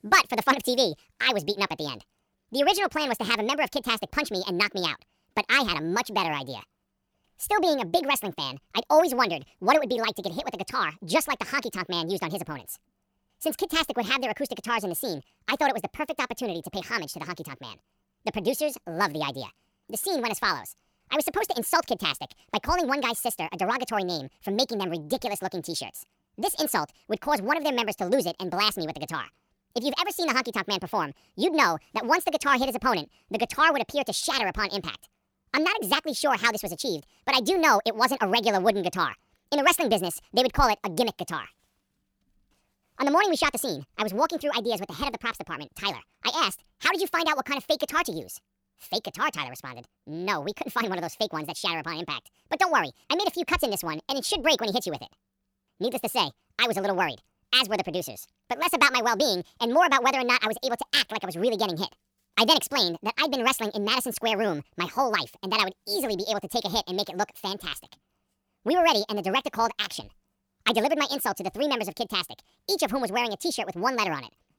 But for the fun of TV, I was beaten up at the end. The original plan was to have a member of Kid Tastic punch me and knock me out. But I had a much better idea. Still being a big wrestling fan, I'd always wondered what it would be like to get hit with a guitar just like the honky tonk man used on his opponents. Since Kid Tastic would have their acoustic guitars in the scene, I thought it was the perfect opportunity to pay homage to the Honky Tonk Man. The producers loved the idea. The scene went as follows I was supposed to insult Kid Tastic by calling one guy's sister a derogatory name for making them ridiculous looking t shirts. This insult would cause one of their members to lose it and blast me with the guitar. If you've ever seen the Honky Tonk Man perform, You'd know that once the guitar hit his opponent, the guitar would appear to shatter upon impact. I'm not exactly sure how this was achieved, but I do know it wasn't a regular wooden guitar. In the wrestling business, they would call it a gimmick guitar. On the morning we shot the scene, I was walking through ideas with the head of the props department, Tyler. I asked, How did you find out what kind of fake guitar to use? Fake guitar, Tyler responded. No, we couldn't find one of those fake ones that shatter upon impact. But don't worry, I made a few cuts in this one, and it should break when he hits you with it. Needless to say, I was a little worried, as were the producers, but less about my well being and more about whether or not I was able to act like I was really getting hit. I then explained that I'd been wrestling in Madison Square Room my whole life and that I would easily be able to take a hit and make it look fantastic. We were ready and the director called action. I delivered my insult to the three members of Kid Tastic, each of whom was wearing a t shirt with one letter on it,